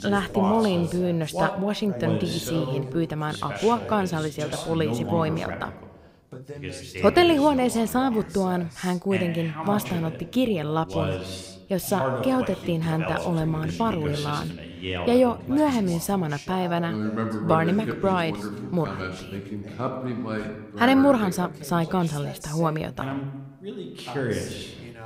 lähti Moliin pyynnöstä Washington D.C:ihin pyytämään apua kansallisilta poliisivoimilta. Hotellihuoneeseen saavuttuaan hän kuitenkin vastaanotti kirjelapun, jossa kehotettiin häntä olemaan varuillaan, ja jo myöhemmin samana päivänä Barney McBride murhattiin. Hänen murhansa sai kansallista huomiota.